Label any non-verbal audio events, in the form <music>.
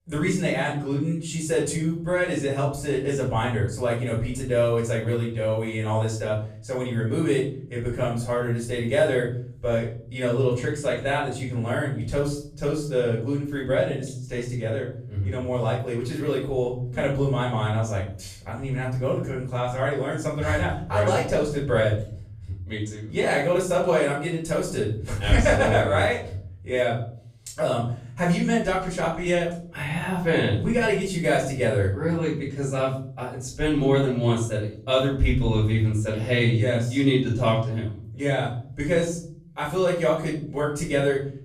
The reason they add gluten, she said, to bread is it helps it as a binder. So like you know pizza dough, it's like really doughy and all this stuff. So when you remove it, it becomes harder to stay together, but you know little tricks like that that you can learn you toast toast the gluten-free bread and it stays together mm-hmm. you know more likely which is really cool mm-hmm. kind of blew my mind i was like i didn't even have to go to the cooking class i already learned something right now <laughs> i like toasted bread <laughs> me too yeah i go to subway and i'm getting it toasted <laughs> absolutely <laughs> right yeah Um have you met dr choppa yet i haven't we got to get you guys together really because i've uh, it's been more than once that other people have even said hey yes you need to talk to him yeah because I feel like y'all could work together.